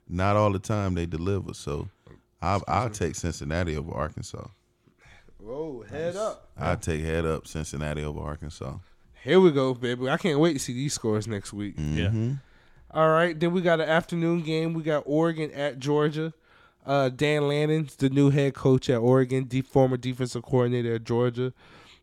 not all the time they deliver. So I, I'll me. take Cincinnati over Arkansas. Whoa, head nice. up. Man. I'll take head up Cincinnati over Arkansas. Here we go, baby. I can't wait to see these scores next week. Mm-hmm. Yeah. All right, then we got an afternoon game. We got Oregon at Georgia. Uh, Dan Lannon's the new head coach at Oregon. The former defensive coordinator at Georgia.